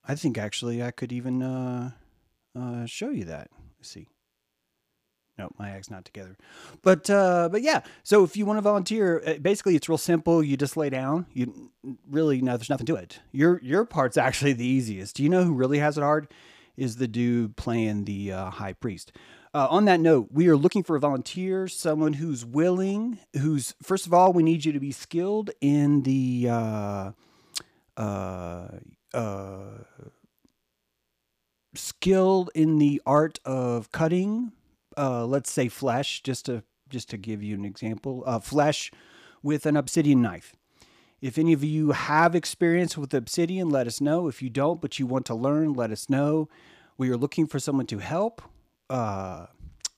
I think actually I could even uh uh show you that. Let's see. Nope, my ex not together but uh, but yeah so if you want to volunteer basically it's real simple you just lay down you really no there's nothing to it your your part's actually the easiest do you know who really has it hard is the dude playing the uh, high priest uh, on that note we are looking for a volunteer someone who's willing who's first of all we need you to be skilled in the uh, uh, uh, skilled in the art of cutting uh, let's say flesh, just to just to give you an example uh, flesh with an obsidian knife. If any of you have experience with obsidian, let us know. If you don't, but you want to learn, let us know. We're looking for someone to help uh,